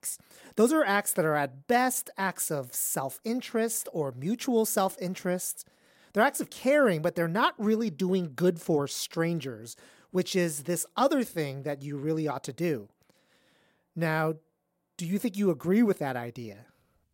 Those are acts that are at best acts of self interest or mutual self interest. They're acts of caring, but they're not really doing good for strangers, which is this other thing that you really ought to do. Now, do you think you agree with that idea?